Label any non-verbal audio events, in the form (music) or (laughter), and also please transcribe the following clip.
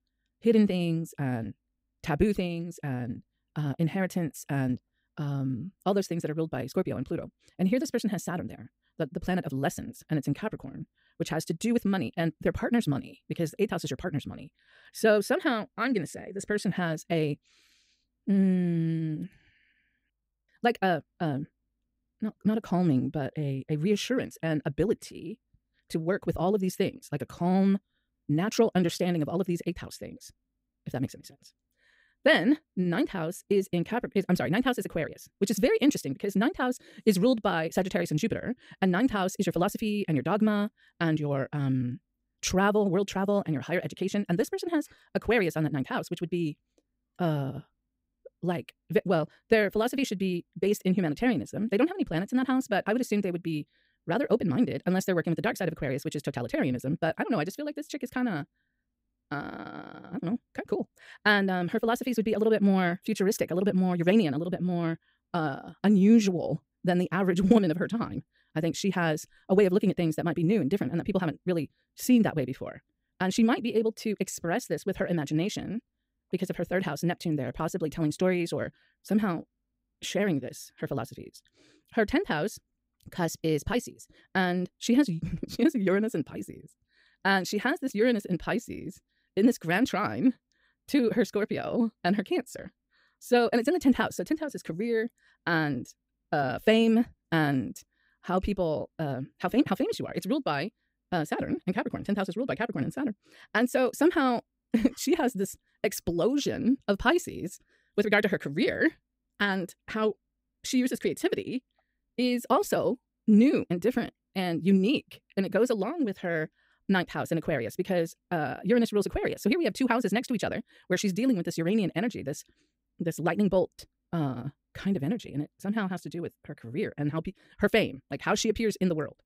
hidden things and taboo things and uh, inheritance and um, all those things that are ruled by scorpio and pluto. and here this person has saturn there, the, the planet of lessons, and it's in capricorn, which has to do with money and their partner's money, because eighth house is your partner's money. So somehow, I'm going to say this person has a, mm, like a, a not, not a calming, but a, a reassurance and ability to work with all of these things, like a calm, natural understanding of all of these eighth house things, if that makes any sense. Then ninth house is in Capric I'm sorry ninth house is Aquarius, which is very interesting because ninth house is ruled by Sagittarius and Jupiter, and ninth house is your philosophy and your dogma, and your um, travel, world travel, and your higher education. And this person has Aquarius on that ninth house, which would be, uh, like vi- well. Their philosophy should be based in humanitarianism. They don't have any planets in that house, but I would assume they would be rather open minded, unless they're working with the dark side of Aquarius, which is totalitarianism. But I don't know. I just feel like this chick is kind of, uh, I don't know, kind of cool. And um, her philosophies would be a little bit more futuristic, a little bit more Uranian, a little bit more uh, unusual. Than the average woman of her time. I think she has a way of looking at things that might be new and different and that people haven't really seen that way before. And she might be able to express this with her imagination because of her third house, Neptune, there, possibly telling stories or somehow sharing this, her philosophies. Her 10th house cusp is pisces and she has (laughs) she has uranus and pisces and she has this uranus in pisces in this grand shrine to her scorpio and her cancer so and it's in the tenth house so tenth house is career and uh fame and how people um uh, how, fam- how famous you are. It's ruled by uh, Saturn and Capricorn. 10,000 is ruled by Capricorn and Saturn. And so somehow (laughs) she has this explosion of Pisces with regard to her career and how she uses creativity is also new and different and unique. And it goes along with her. Ninth house in Aquarius because uh, Uranus rules Aquarius. So here we have two houses next to each other where she's dealing with this Uranian energy, this, this lightning bolt uh, kind of energy. And it somehow has to do with her career and how pe- her fame, like how she appears in the world.